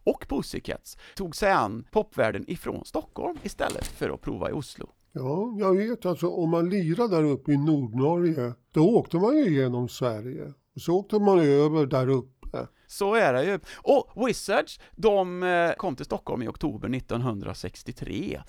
och Pussycats tog sig an popvärlden ifrån Stockholm istället för att prova i Oslo Ja, jag vet alltså om man lirade där uppe i Nordnorge, då åkte man ju igenom Sverige och så åkte man över upp, där uppe. Så är det ju. Och Wizards, de kom till Stockholm i oktober